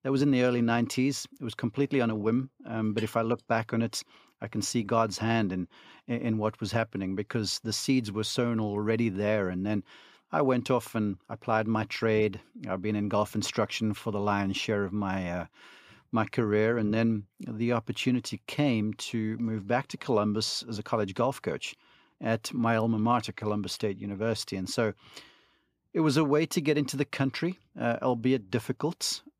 that was in the early '90s. It was completely on a whim. Um, but if I look back on it, I can see God's hand in in what was happening because the seeds were sown already there. And then I went off and applied my trade. I've been in golf instruction for the lion's share of my uh, my career, and then the opportunity came to move back to Columbus as a college golf coach at my alma mater, Columbus State University. And so, it was a way to get into the country, uh, albeit difficult uh,